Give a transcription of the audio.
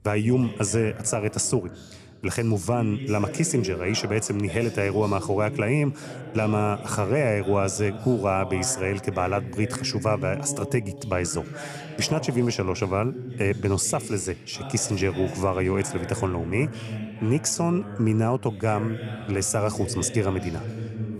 והאיום הזה עצר את הסורים. ולכן מובן למה קיסינג'ר, האיש שבעצם ניהל את האירוע מאחורי הקלעים, למה אחרי האירוע הזה הוא ראה בישראל כבעלת ברית חשובה ואסטרטגית באזור. בשנת 73' אבל, בנוסף לזה שקיסינג'ר הוא כבר היועץ לביטחון לאומי, ניקסון מינה אותו גם לשר החוץ, מזכיר המדינה.